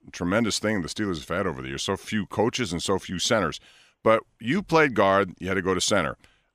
tremendous thing. The Steelers have had over the years so few coaches and so few centers. But you played guard; you had to go to center.